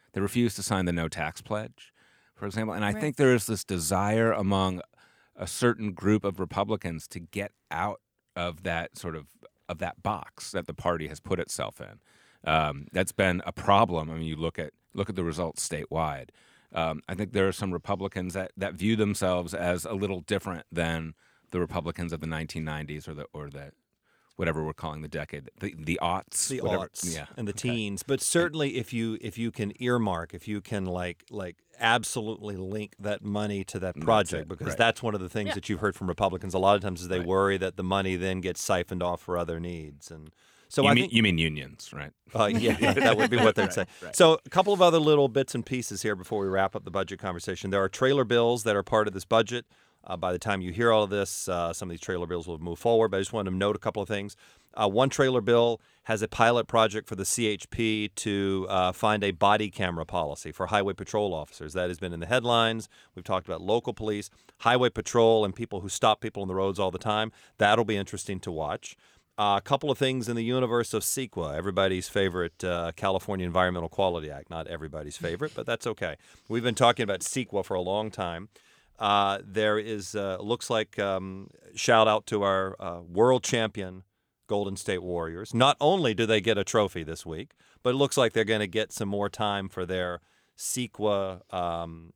they refused to sign the no tax pledge, for example. And I right. think there is this desire among a certain group of Republicans to get out of that sort of, of that box that the party has put itself in. Um, that's been a problem. I mean, you look at, Look at the results statewide. Um, I think there are some Republicans that, that view themselves as a little different than the Republicans of the nineteen nineties or the or the, whatever we're calling the decade, the the aughts, the whatever. aughts, yeah, and the okay. teens. But certainly, I, if you if you can earmark, if you can like like absolutely link that money to that project, it. because right. that's one of the things yeah. that you've heard from Republicans a lot yeah. of times is they right. worry that the money then gets siphoned off for other needs and. So you mean, I think, you mean unions, right? Uh, yeah, that would be what they'd right, say. Right. So, a couple of other little bits and pieces here before we wrap up the budget conversation. There are trailer bills that are part of this budget. Uh, by the time you hear all of this, uh, some of these trailer bills will move forward. But I just wanted to note a couple of things. Uh, one trailer bill has a pilot project for the CHP to uh, find a body camera policy for highway patrol officers. That has been in the headlines. We've talked about local police, highway patrol, and people who stop people on the roads all the time. That'll be interesting to watch. Uh, a couple of things in the universe of CEQA, everybody's favorite uh, California Environmental Quality Act. Not everybody's favorite, but that's okay. We've been talking about CEQA for a long time. Uh, there is uh, looks like um, shout out to our uh, world champion Golden State Warriors. Not only do they get a trophy this week, but it looks like they're going to get some more time for their CEQA um,